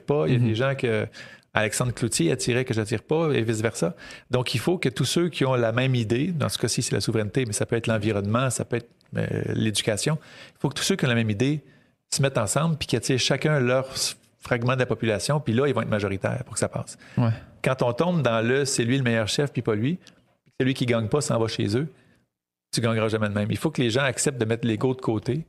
pas. Il y a mm-hmm. des gens que Alexandre Cloutier attirait que je n'attire pas et vice-versa. Donc, il faut que tous ceux qui ont la même idée, dans ce cas-ci, c'est la souveraineté, mais ça peut être l'environnement, ça peut être... L'éducation, il faut que tous ceux qui ont la même idée se mettent ensemble et que chacun leur fragment de la population, puis là, ils vont être majoritaires pour que ça passe. Ouais. Quand on tombe dans le c'est lui le meilleur chef, puis pas lui, celui qui gagne pas s'en va chez eux, tu gagneras jamais de même. Il faut que les gens acceptent de mettre l'ego de côté.